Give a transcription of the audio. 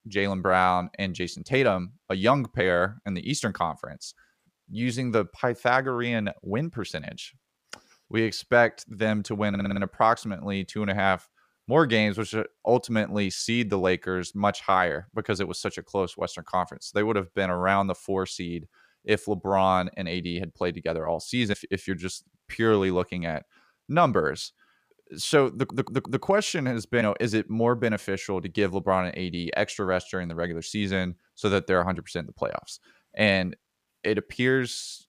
Jalen Brown and Jason Tatum, a young pair in the Eastern Conference. Using the Pythagorean win percentage, we expect them to win approximately two and a half more games, which ultimately seed the Lakers much higher because it was such a close Western Conference. They would have been around the four seed if LeBron and AD had played together all season, if, if you're just purely looking at numbers. So the question has been you know, Is it more beneficial to give LeBron and AD extra rest during the regular season so that they're 100% in the playoffs? And it appears.